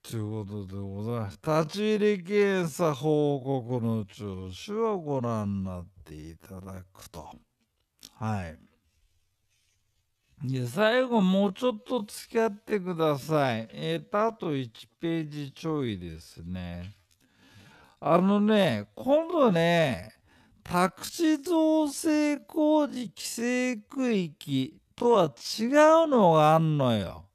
いうことでございます立ち入り検査報告の聴取はご覧になっていただくとはいで最後もうちょっと付き合ってくださいえっとあと1ページちょいですねあのね今度ね宅地造成工事規制区域とは違うのがあんのよ